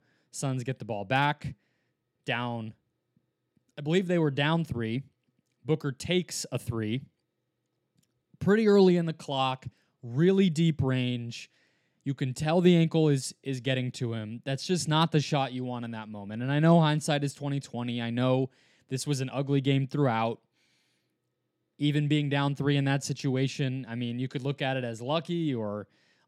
Suns get the ball back. Down. I believe they were down three. Booker takes a three. Pretty early in the clock. Really deep range. You can tell the ankle is is getting to him. That's just not the shot you want in that moment. And I know hindsight is 2020. 20. I know this was an ugly game throughout. Even being down 3 in that situation, I mean, you could look at it as lucky or